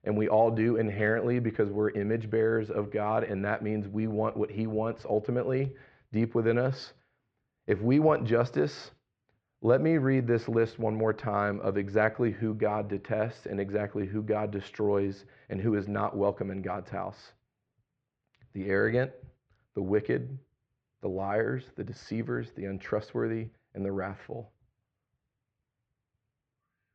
and we all do inherently because we're image bearers of God, and that means we want what He wants ultimately deep within us. If we want justice, let me read this list one more time of exactly who God detests, and exactly who God destroys, and who is not welcome in God's house the arrogant, the wicked, the liars, the deceivers, the untrustworthy, and the wrathful.